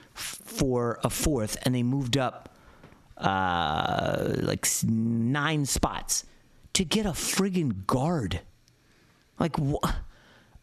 for a fourth, and they moved up uh, like nine spots to get a friggin' guard. Like